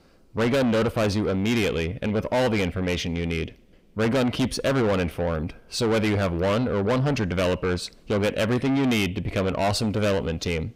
Raygun notifies you immediately and with all the information you need. Raygun keeps everyone informed, so whether you have one or 100 developers, you'll get everything you need to become an awesome development team.